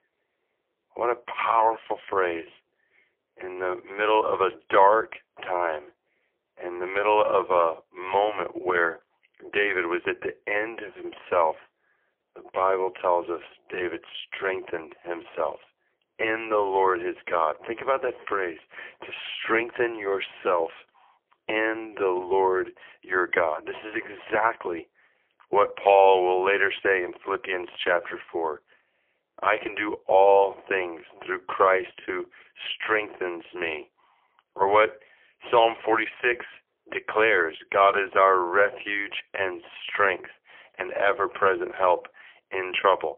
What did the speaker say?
What a powerful phrase. In the middle of a dark time, in the middle of a moment where David was at the end of himself, the Bible tells us David strengthened himself in the Lord his God. Think about that phrase to strengthen yourself in the lord your god this is exactly what paul will later say in philippians chapter 4 i can do all things through christ who strengthens me or what psalm 46 declares god is our refuge and strength and ever-present help in trouble